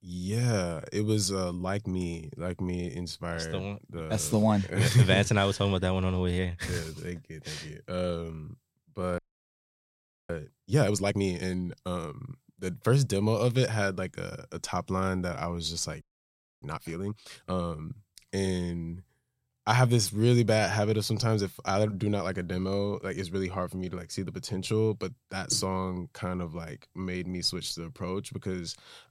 Yeah, it was uh, like me. Like me inspired That's the one. The, the Vance and I was talking about that one on the way here. Yeah, thank you, thank you. Um but yeah it was like me and um the first demo of it had like a, a top line that i was just like not feeling um and i have this really bad habit of sometimes if i do not like a demo like it's really hard for me to like see the potential but that song kind of like made me switch the approach because